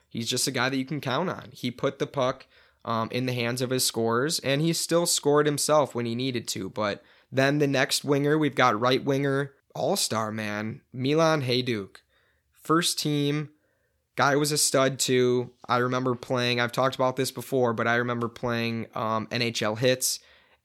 he's just a guy that you can count on he put the puck um, in the hands of his scorers and he still scored himself when he needed to but then the next winger we've got right winger all-star man milan hayduk first team guy was a stud too i remember playing i've talked about this before but i remember playing um, nhl hits